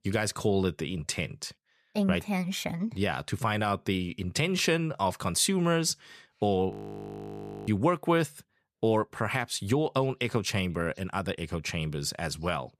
You guys call it the intent. Intention. Right? Yeah. To find out the intention of consumers or you work with. Or perhaps your own echo chamber and other echo chambers as well.